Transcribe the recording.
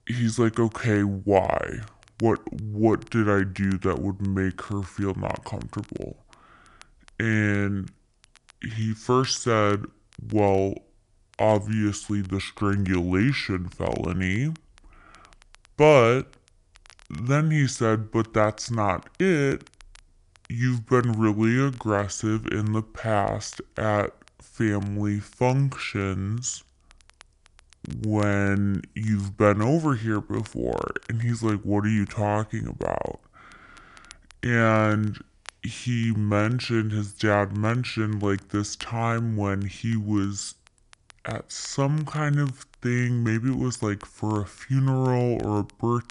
He's like, "Okay, why? What what did I do that would make her feel not comfortable?" And he first said, "Well, obviously the strangulation felony." But then he said, "But that's not it. You've been really aggressive in the past at family functions when you've been over here before." And he's like, "What are you talking about?" And he mentioned his dad mentioned like this time when he was at some kind of thing maybe it was like for a funeral or a